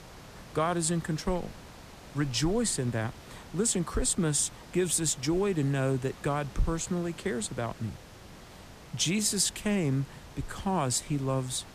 God is in control. Rejoice in that. Listen, Christmas gives us joy to know that God personally cares about me. Jesus came because he loves